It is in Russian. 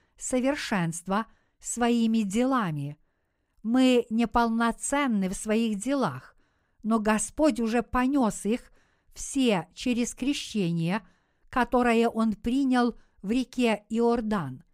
совершенства своими делами. Мы неполноценны в своих делах, но Господь уже понес их все через крещение, которое Он принял в реке Иордан.